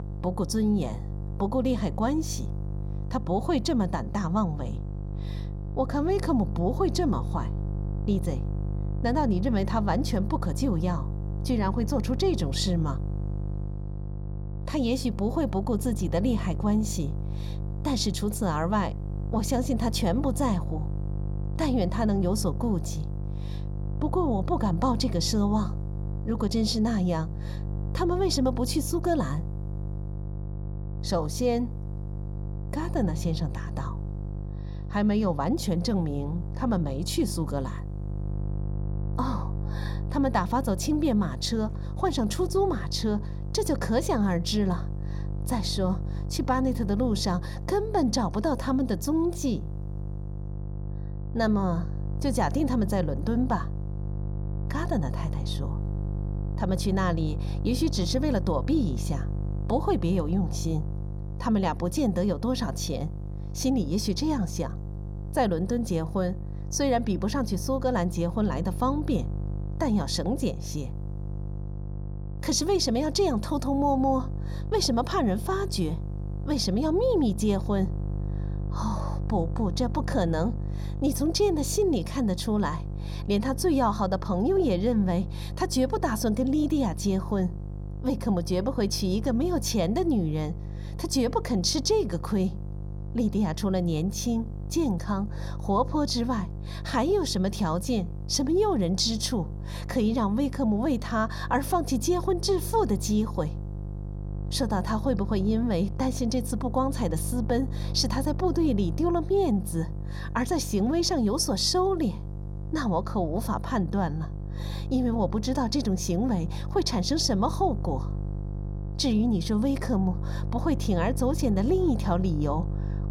、不顾尊严、不顾利害关系，他不会这么胆大妄为。我看威克姆不会这么坏。” Lizzie，难道你认为他完全不可救药，居然会做出这种事吗？他也许不会不顾自己的利害关系，但是除此而外，我相信他全不在乎。但愿他能有所顾忌，不过我不敢抱这个奢望。如果真是那样，他们为什么不去苏格兰？首先，嘎达纳先生答道：“还没有完全证明他们没去苏格兰。”哦，他们打发走轻便马车，换上出租马车，这就可想而知了。再说，去巴内特的路上根本找不到他们的踪迹。那么，就假定他们在伦敦吧。嘎达纳太太说：“他们去那里也许只是为了躲避一下，不会别有用心。他们俩不见得有多少钱，心里也许这样想：在伦敦结婚。”虽然比不上去苏格兰结婚来的方便，但要省俭些。可是为什么要这样偷偷摸摸？为什么怕人发觉？为什么要秘密结婚？哦，不不，这不可能！你从这样的信里看得出来，连他最要好的朋友也认为他绝不打算跟莉迪亚结婚。维克姆绝不会娶一个没有钱的女人，他绝不肯吃这个亏。莉迪亚除了年轻，健康、活泼之外，还有什么条件、什么诱人之处，可以让威克姆为他而放弃结婚致富的机会？说到他会不会因为担心这次不光彩的私奔使他在部队里丢了面子，而在行为上有所收敛，那我可无法判断了，因为我不知道这种行为会产生什么后果。至于你说威克姆不会铤而走险的另一条理由。